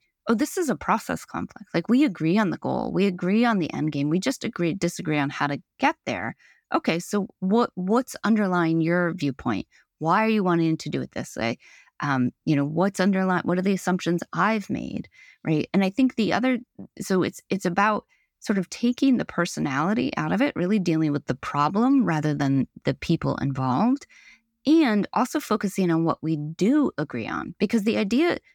oh, this is a process conflict. Like we agree on the goal, we agree on the end game. We just agree disagree on how to get there. Okay, so what, what's underlying your viewpoint? why are you wanting to do it this way um, you know what's underlying what are the assumptions i've made right and i think the other so it's it's about sort of taking the personality out of it really dealing with the problem rather than the people involved and also focusing on what we do agree on because the idea